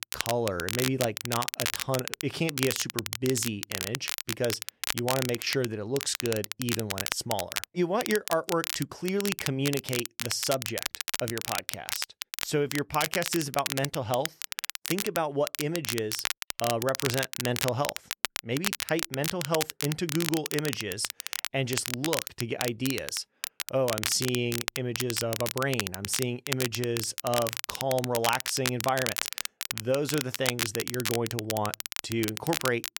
color, maybe like not a ton. It can't be a super busy image because you want to make sure that it looks good even when it's smaller. You want your artwork to clearly communicate the subject of your podcast. So if your podcast is about mental health, think about what images uh, represent mental health. Maybe type mental health into Google images and just look to get ideas. Oh, I'm seeing images of a brain. I'm seeing images of calm, relaxing environment. Those are the things that you're going to want to incorporate